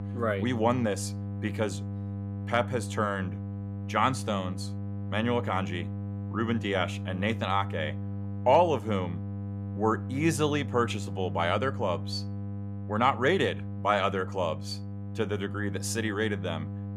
Right. We won this because Pep has turned John Stones, Manuel Akanji, Ruben Diaz, and Nathan Aké, all of whom were easily purchasable by other clubs. Were not rated by other clubs to the degree that City rated them,